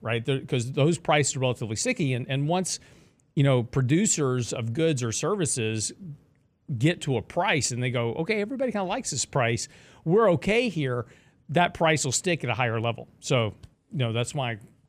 right? Because those prices are relatively sticky, and, and once you know producers of goods or services get to a price and they go okay everybody kind of likes this price we're okay here that price will stick at a higher level so you know that's why